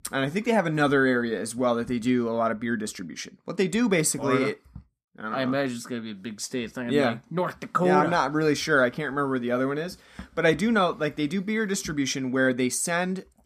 and I think they have another area as well that they do a lot of beer distribution. What they do, basically... I, I imagine it's going to be a big state. Thing. Yeah, like North Dakota. Yeah, I'm not really sure. I can't remember where the other one is, but I do know like they do beer distribution where they send